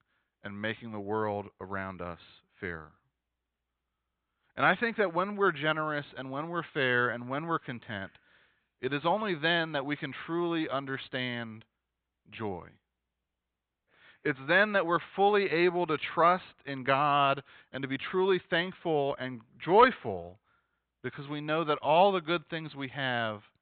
and making the world around us fair. And I think that when we're generous and when we're fair and when we're content, it is only then that we can truly understand joy. It's then that we're fully able to trust in God and to be truly thankful and joyful because we know that all the good things we have